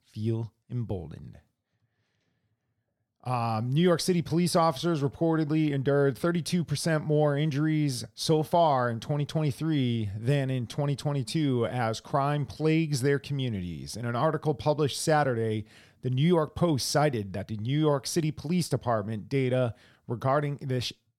feel emboldened. Um, New York City police officers reportedly endured 32% more injuries so far in 2023 than in 2022, as crime plagues their communities. In an article published Saturday, the New York Post cited that the New York City Police Department data regarding this